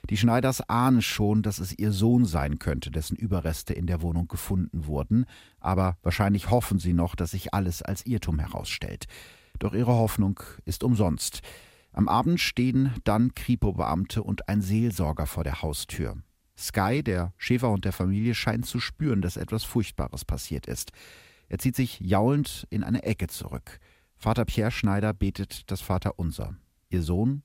Die Schneiders ahnen schon, dass es ihr Sohn sein könnte, dessen Überreste in der Wohnung gefunden wurden, aber wahrscheinlich hoffen sie noch, dass sich alles als Irrtum herausstellt. Doch ihre Hoffnung ist umsonst. Am Abend stehen dann Kripo-Beamte und ein Seelsorger vor der Haustür. Sky, der Schäfer und der Familie, scheint zu spüren, dass etwas Furchtbares passiert ist. Er zieht sich jaulend in eine Ecke zurück. Vater Pierre Schneider betet das Vaterunser. Ihr Sohn,